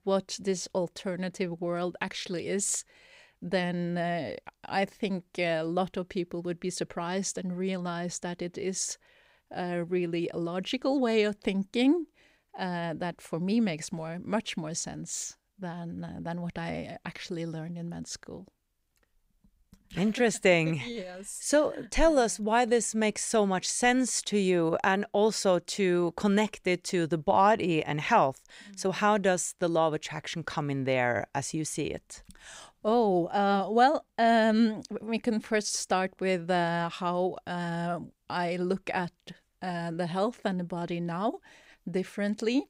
what this alternative world actually is, then uh, I think a lot of people would be surprised and realize that it is. A really a logical way of thinking uh, that for me makes more much more sense than uh, than what I actually learned in med school. Interesting. yes. So tell us why this makes so much sense to you, and also to connect it to the body and health. Mm-hmm. So how does the law of attraction come in there, as you see it? Oh uh, well, um, we can first start with uh, how. Uh, I look at uh, the health and the body now differently